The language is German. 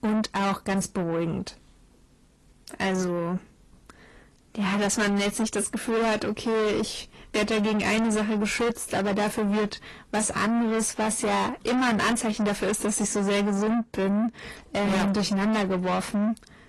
und auch ganz beruhigend. Also, ja, dass man jetzt nicht das Gefühl hat, okay, ich werde dagegen eine Sache geschützt, aber dafür wird was anderes, was ja immer ein Anzeichen dafür ist, dass ich so sehr gesund bin, ähm, ja. durcheinander geworfen.